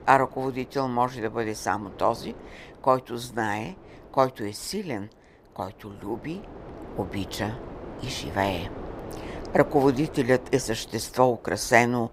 а ръководител може да бъде само този, който знае, който е силен, който люби, обича и живее. Ръководителят е същество украсено